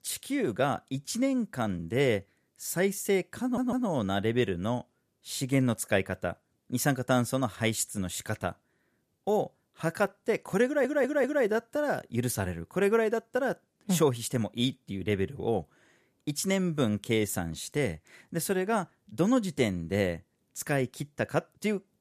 地球が1年間で再生可能なレベルの資源の使い方二酸化炭素の排出の仕方を測ってこれぐらいだったら許されるこれぐらいだったら消費してもいいっていうレベルを1年分計算してでそれがどの時点で使い切ったかっていう